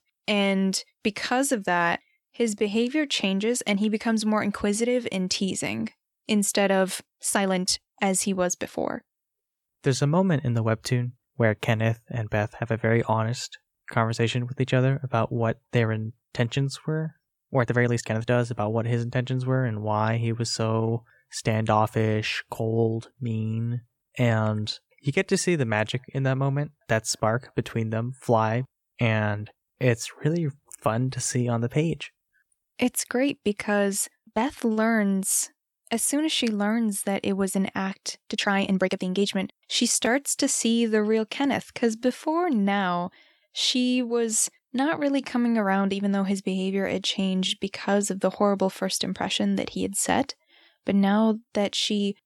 And because of that, his behavior changes and he becomes more inquisitive and in teasing instead of silent as he was before. There's a moment in the webtoon where Kenneth and Beth have a very honest conversation with each other about what their intentions were, or at the very least, Kenneth does about what his intentions were and why he was so standoffish, cold, mean. And you get to see the magic in that moment, that spark between them fly and. It's really fun to see on the page. It's great because Beth learns, as soon as she learns that it was an act to try and break up the engagement, she starts to see the real Kenneth. Because before now, she was not really coming around, even though his behavior had changed because of the horrible first impression that he had set. But now that she